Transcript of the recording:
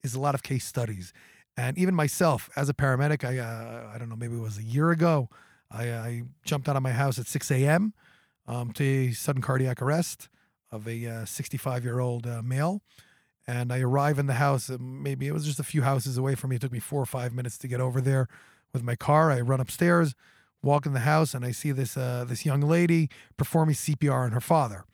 is a lot of case studies. And even myself, as a paramedic, I, uh, I don't know, maybe it was a year ago, I, I jumped out of my house at 6 a.m. Um, to a sudden cardiac arrest of a 65 uh, year old uh, male. And I arrive in the house. Maybe it was just a few houses away from me. It took me four or five minutes to get over there with my car. I run upstairs, walk in the house, and I see this uh, this young lady performing CPR on her father.